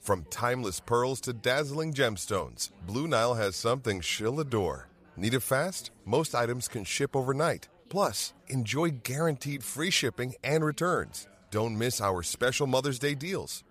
From timeless pearls to dazzling gemstones, Blue Nile has something she'll adore. Need it fast? Most items can ship overnight. Plus, enjoy guaranteed free shipping and returns. Don't miss our special Mother's Day deals.